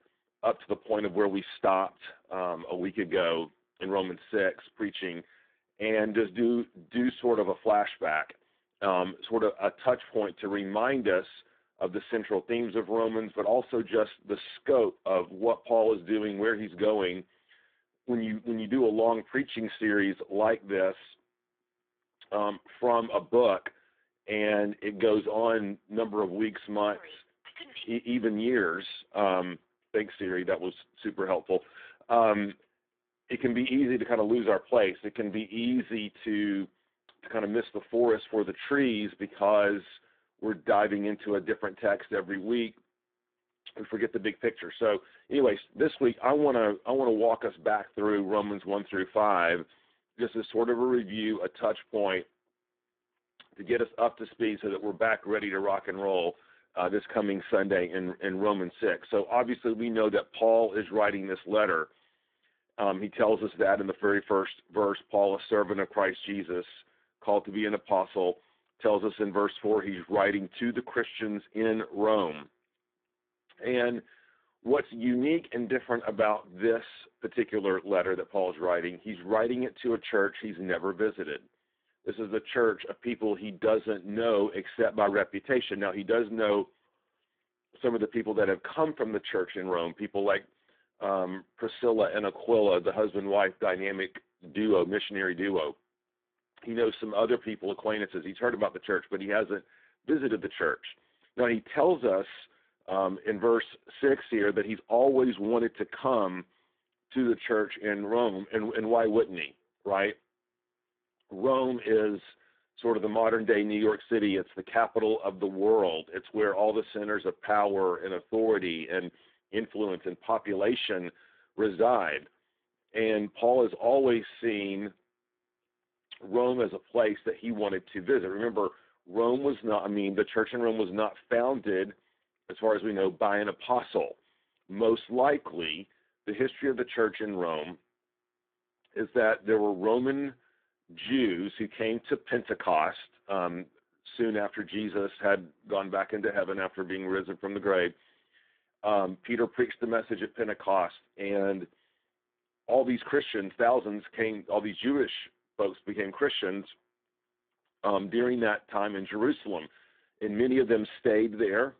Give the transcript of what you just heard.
Up to the point of where we stopped um, a week ago in Romans six preaching, and just do do sort of a flashback, um, sort of a touch point to remind us of the central themes of Romans, but also just the scope of what Paul is doing, where he's going. When you when you do a long preaching series like this um, from a book, and it goes on number of weeks, months, Sorry, I hear- e- even years. Um, Thanks, Siri. That was super helpful. Um, it can be easy to kind of lose our place. It can be easy to to kind of miss the forest for the trees because we're diving into a different text every week. We forget the big picture. So, anyways, this week I want to I want to walk us back through Romans one through five, just as sort of a review, a touch point to get us up to speed so that we're back ready to rock and roll. Uh, this coming sunday in in Romans 6. So obviously we know that Paul is writing this letter. Um, he tells us that in the very first verse, Paul a servant of Christ Jesus, called to be an apostle, tells us in verse 4 he's writing to the Christians in Rome. And what's unique and different about this particular letter that Paul's writing? He's writing it to a church he's never visited. This is a church of people he doesn't know except by reputation. Now he does know some of the people that have come from the church in Rome, people like um, Priscilla and Aquila, the husband-wife dynamic duo, missionary duo. He knows some other people acquaintances. He's heard about the church, but he hasn't visited the church. Now he tells us um, in verse six here that he's always wanted to come to the church in Rome, and and why wouldn't he, right? Rome is sort of the modern day New York City. It's the capital of the world. It's where all the centers of power and authority and influence and population reside. And Paul has always seen Rome as a place that he wanted to visit. Remember, Rome was not, I mean, the church in Rome was not founded, as far as we know, by an apostle. Most likely, the history of the church in Rome is that there were Roman. Jews who came to Pentecost um, soon after Jesus had gone back into heaven after being risen from the grave. Um, Peter preached the message at Pentecost, and all these Christians, thousands came, all these Jewish folks became Christians um, during that time in Jerusalem. And many of them stayed there,